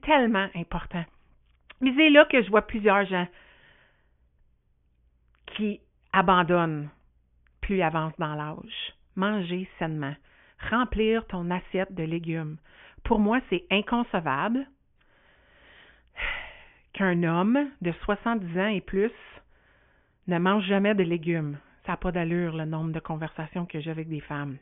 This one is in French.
tellement important. Misez-là que je vois plusieurs gens qui abandonnent plus avance dans l'âge. Manger sainement. Remplir ton assiette de légumes. Pour moi, c'est inconcevable qu'un homme de 70 ans et plus ne mange jamais de légumes. Ça n'a pas d'allure le nombre de conversations que j'ai avec des femmes.